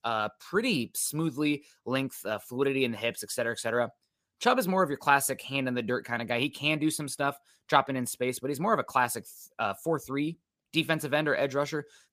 uh pretty smoothly length uh, fluidity in the hips et cetera et cetera chubb is more of your classic hand in the dirt kind of guy he can do some stuff dropping in space but he's more of a classic uh, four three Defensive end or edge rusher,